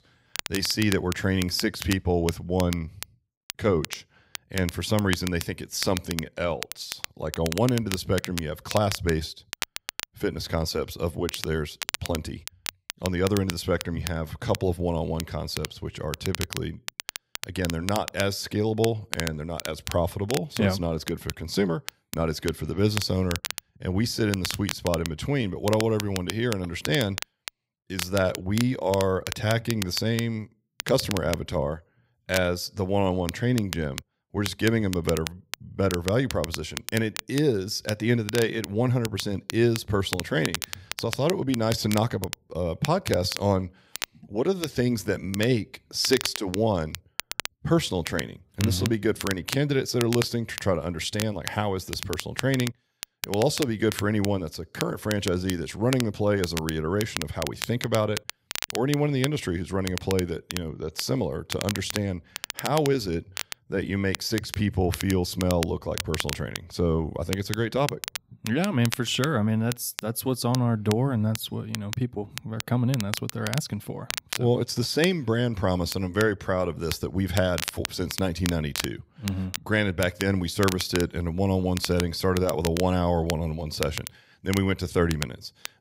they see that we're training six people with one coach. And for some reason, they think it's something else. Like on one end of the spectrum, you have class based fitness concepts, of which there's plenty. On the other end of the spectrum, you have a couple of one on one concepts, which are typically, again, they're not as scalable and they're not as profitable. So yeah. it's not as good for the consumer, not as good for the business owner. And we sit in the sweet spot in between. But what I want everyone to hear and understand is that we are attacking the same customer avatar as the one on one training gym. We're just giving them a better, better value proposition, and it is at the end of the day, it 100% is personal training. So I thought it would be nice to knock up a, a podcast on what are the things that make six to one personal training, and this mm-hmm. will be good for any candidates that are listening to try to understand like how is this personal training? It will also be good for anyone that's a current franchisee that's running the play as a reiteration of how we think about it, or anyone in the industry who's running a play that you know that's similar to understand how is it that you make six people feel smell look like personal training so i think it's a great topic yeah i mean for sure i mean that's that's what's on our door and that's what you know people are coming in that's what they're asking for so. well it's the same brand promise and i'm very proud of this that we've had for, since 1992 mm-hmm. granted back then we serviced it in a one-on-one setting started out with a one hour one-on-one session then we went to 30 minutes.